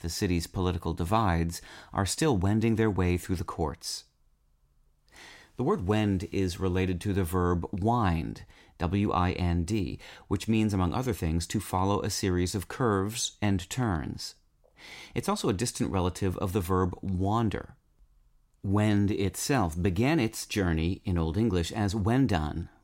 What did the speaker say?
city's political divides are still wending their way through the courts. The word wend is related to the verb wind, W-I-N-D, which means, among other things, to follow a series of curves and turns. It's also a distant relative of the verb wander. Wend itself began its journey in Old English as wendan,